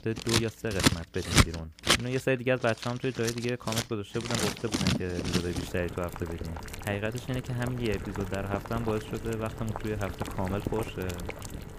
دو یا سه قسمت بدین بیرون اینو یه سری دیگه از بچه هم توی جای دیگه کامنت گذاشته بودن گفته بودن که اپیزود بیشتری تو هفته بدین حقیقتش اینه که همین یه اپیزود در هفته هم باعث شده وقتمون توی هفته کامل پرشه